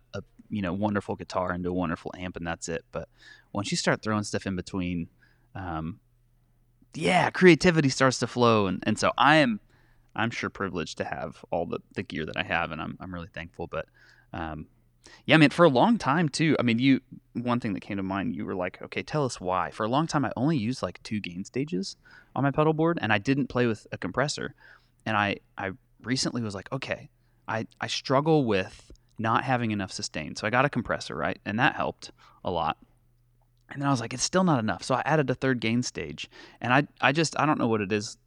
a you know, wonderful guitar into a wonderful amp and that's it. But once you start throwing stuff in between, um, yeah, creativity starts to flow and, and so I am I'm sure privileged to have all the the gear that I have and I'm I'm really thankful but um yeah i mean for a long time too i mean you one thing that came to mind you were like okay tell us why for a long time i only used like two gain stages on my pedal board and i didn't play with a compressor and i i recently was like okay i, I struggle with not having enough sustain so i got a compressor right and that helped a lot and then i was like it's still not enough so i added a third gain stage and i i just i don't know what it is